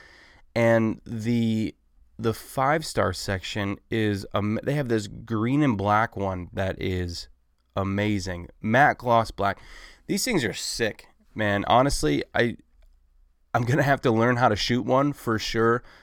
And the the five star section is um, they have this green and black one that is amazing, matte gloss black. These things are sick, man. Honestly, I I'm gonna have to learn how to shoot one for sure,